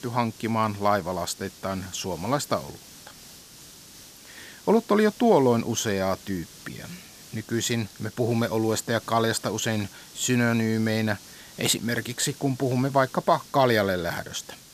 hankkimaan laivalasteittain suomalaista olutta. Olut oli jo tuolloin useaa tyyppiä. Nykyisin me puhumme oluesta ja kaljasta usein synonyymeinä, esimerkiksi kun puhumme vaikkapa kaljalle lähdöstä.